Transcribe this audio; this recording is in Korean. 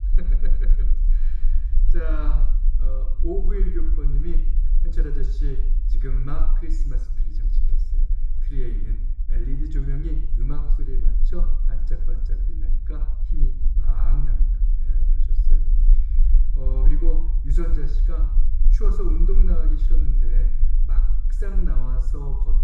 자 어, 5916번님이 현철 아저씨 지금 막 크리스마스 트리 장식했어요. 트리에 있는 LED 조명이 음악 소리에 맞춰 반짝반짝 빛나니까 힘이 막 납니다. 예, 그러셨어요. 어, 그리고 유선자씨가 추워서 운동 나가기 싫었는데 막상 나와서